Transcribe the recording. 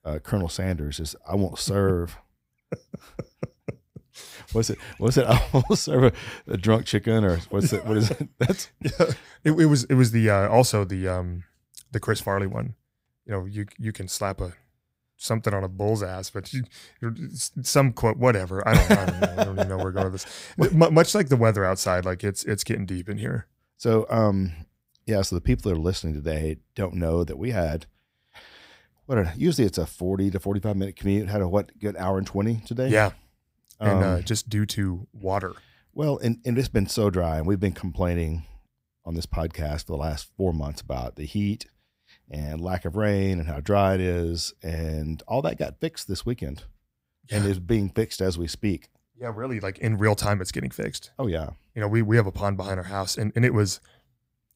colonel sanders is i won't serve What's it? What's it? I'll serve a, a drunk chicken? Or what's yeah. it? What is it? That's yeah. it, it. Was it was the uh, also the um, the Chris Farley one? You know, you you can slap a something on a bull's ass, but you, you're, some quote whatever. I don't, I don't, know. I don't even know where to know with this. M- much like the weather outside, like it's it's getting deep in here. So um, yeah. So the people that are listening today don't know that we had what. Are, usually it's a forty to forty five minute commute. It had a what good hour and twenty today. Yeah and uh, Just due to water. Um, well, and and it's been so dry, and we've been complaining on this podcast for the last four months about the heat and lack of rain and how dry it is, and all that got fixed this weekend, and yeah. is being fixed as we speak. Yeah, really, like in real time, it's getting fixed. Oh yeah. You know, we we have a pond behind our house, and and it was,